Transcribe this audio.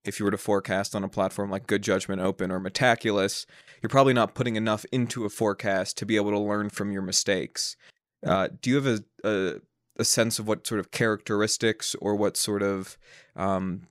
if you were to forecast on a platform like Good Judgment, Open, or Metaculus, you're probably not putting enough into a forecast to be able to learn from your mistakes. Uh, do you have a, a a sense of what sort of characteristics or what sort of um,